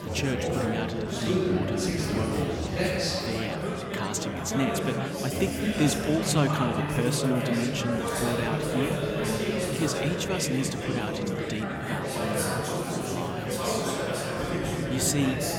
The church putting out into the deep waters of the world and, and there casting its nets. But I think there's also kind of a personal dimension that's brought out here because each of us needs to put out into the deep of our own lives. You see,